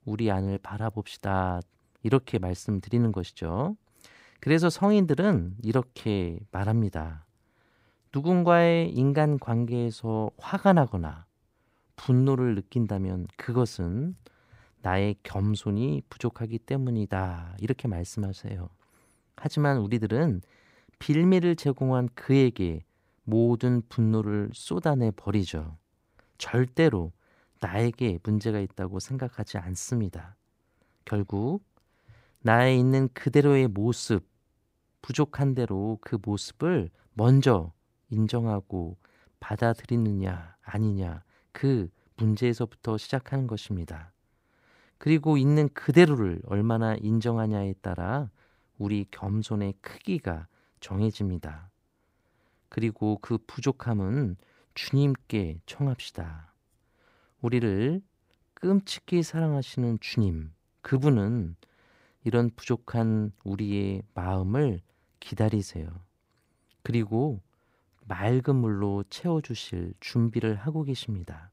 우리 안을 바라봅시다 이렇게 말씀드리는 것이죠. 그래서 성인들은 이렇게 말합니다. 누군가의 인간관계에서 화가 나거나 분노를 느낀다면 그것은 나의 겸손이 부족하기 때문이다 이렇게 말씀하세요. 하지만 우리들은 빌미를 제공한 그에게 모든 분노를 쏟아내 버리죠. 절대로 나에게 문제가 있다고 생각하지 않습니다. 결국 나에 있는 그대로의 모습, 부족한 대로 그 모습을 먼저 인정하고 받아들이느냐 아니냐 그 문제에서부터 시작하는 것입니다. 그리고 있는 그대로를 얼마나 인정하냐에 따라 우리 겸손의 크기가 정해집니다. 그리고 그 부족함은 주님께 청합시다. 우리를 끔찍히 사랑하시는 주님, 그분은 이런 부족한 우리의 마음을 기다리세요. 그리고 맑은 물로 채워 주실 준비를 하고 계십니다.